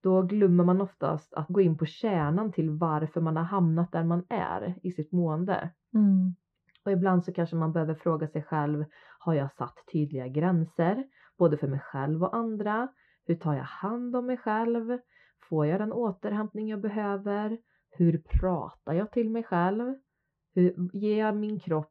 då glömmer man oftast att gå in på kärnan till varför man har hamnat där man är i sitt mående. Mm. Och ibland så kanske man behöver fråga sig själv, har jag satt tydliga gränser? Både för mig själv och andra. Hur tar jag hand om mig själv? Får jag den återhämtning jag behöver? Hur pratar jag till mig själv? hur Ger jag min